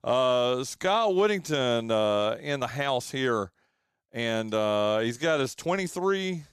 Scott Whittington uh, in the house here, and uh, he's got his